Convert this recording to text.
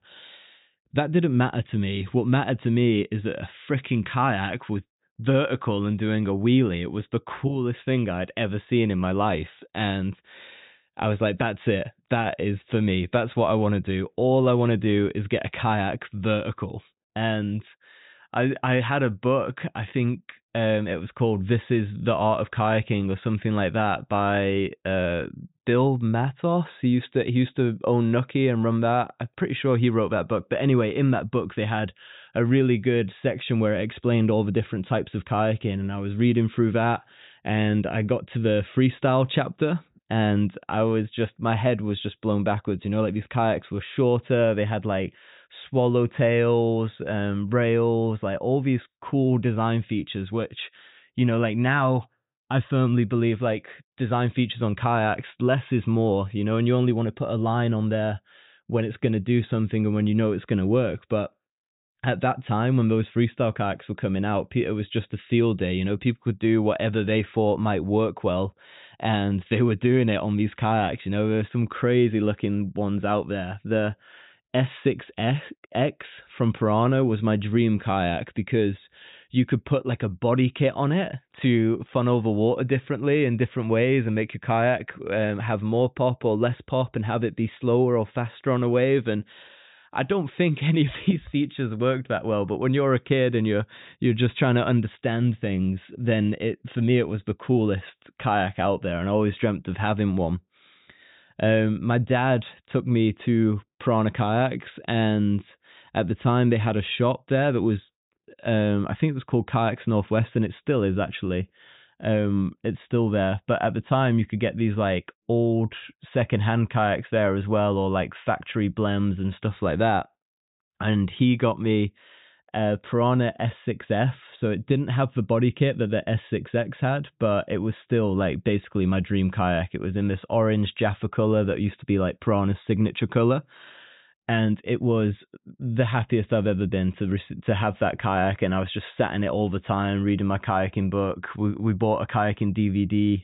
That didn't matter to me what mattered to me is that a freaking kayak was vertical and doing a wheelie it was the coolest thing I'd ever seen in my life and I was like that's it that is for me that's what I want to do all I want to do is get a kayak vertical and I, I had a book, I think um, it was called This is the Art of Kayaking or something like that, by uh, Bill Matos. He used to, he used to own Nucky and run that. I'm pretty sure he wrote that book. But anyway, in that book, they had a really good section where it explained all the different types of kayaking. And I was reading through that and I got to the freestyle chapter and i was just my head was just blown backwards you know like these kayaks were shorter they had like swallow tails and um, rails like all these cool design features which you know like now i firmly believe like design features on kayaks less is more you know and you only want to put a line on there when it's going to do something and when you know it's going to work but at that time when those freestyle kayaks were coming out peter was just a field day you know people could do whatever they thought might work well and they were doing it on these kayaks you know there there's some crazy looking ones out there the s6x from Piranha was my dream kayak because you could put like a body kit on it to fun over water differently in different ways and make your kayak um, have more pop or less pop and have it be slower or faster on a wave and I don't think any of these features worked that well, but when you're a kid and you're you're just trying to understand things, then it for me it was the coolest kayak out there, and I always dreamt of having one. Um, my dad took me to Prana Kayaks, and at the time they had a shop there that was, um, I think it was called Kayaks Northwest, and it still is actually. Um, it's still there. But at the time you could get these like old second-hand kayaks there as well, or like factory blems and stuff like that. And he got me a Piranha S6F. So it didn't have the body kit that the S6X had, but it was still like basically my dream kayak. It was in this orange Jaffa colour that used to be like Piranha's signature colour. And it was the happiest I've ever been to to have that kayak, and I was just sat in it all the time reading my kayaking book. We we bought a kayaking DVD